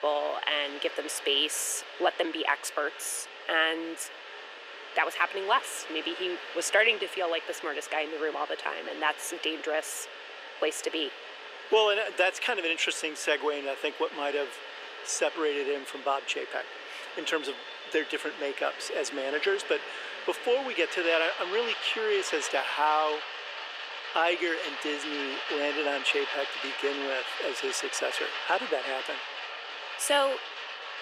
and give them space, let them be experts and that was happening less. Maybe he was starting to feel like the smartest guy in the room all the time and that's a dangerous place to be. Well, and that's kind of an interesting segue and in, I think what might have Separated him from Bob Chapek in terms of their different makeups as managers. But before we get to that, I'm really curious as to how Iger and Disney landed on Chapek to begin with as his successor. How did that happen? So